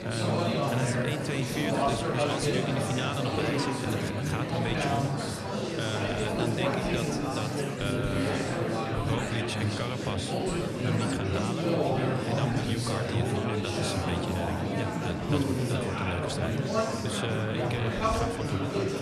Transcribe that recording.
en hij is op 1,42. Dus, dus als hij er in de finale nog bij zit. en het, het gaat er een beetje om. Uh, dan denk ik dat, dat uh, Roglic en Karapas hem niet gaan halen. En dan moet Carty het doen. En dat is een beetje. Uh, ja, dat, dat, wordt, dat wordt een leuke strijd. Dus uh, ik, uh, ik ga voor het hobbelpaard.